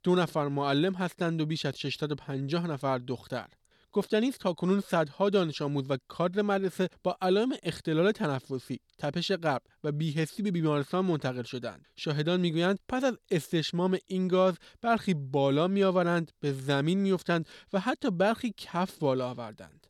دو نفر معلم هستند و بیش از 650 نفر دختر. گفتنی تا کنون صدها دانش آموز و کادر مدرسه با علائم اختلال تنفسی، تپش قلب و بیهستی به بی بیمارستان منتقل شدند. شاهدان میگویند پس از استشمام این گاز برخی بالا می آورند، به زمین میافتند و حتی برخی کف بالا آوردند.